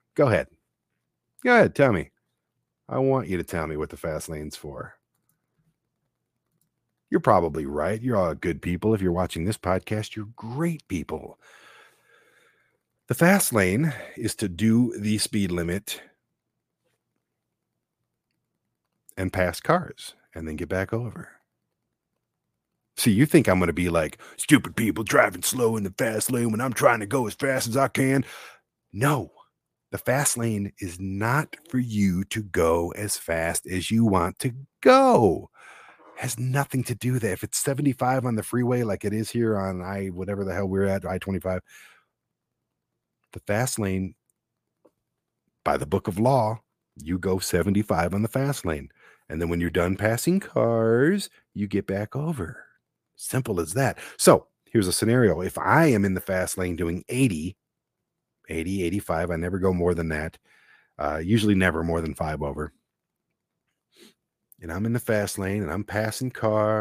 Go ahead. Go ahead. Tell me. I want you to tell me what the fast lane's for. You're probably right. You're all good people. If you're watching this podcast, you're great people. The fast lane is to do the speed limit and pass cars and then get back over. See, you think I'm going to be like stupid people driving slow in the fast lane when I'm trying to go as fast as I can? No, the fast lane is not for you to go as fast as you want to go. It has nothing to do that. If it's 75 on the freeway, like it is here on I whatever the hell we're at I-25, the fast lane by the book of law, you go 75 on the fast lane, and then when you're done passing cars, you get back over. Simple as that. So here's a scenario. If I am in the fast lane doing 80, 80, 85, I never go more than that. Uh, usually never more than five over. And I'm in the fast lane and I'm passing